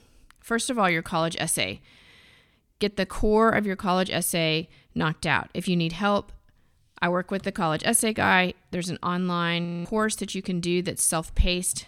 First of all, your college essay. Get the core of your college essay knocked out. If you need help, I work with the college essay guy. There's an online course that you can do that's self paced,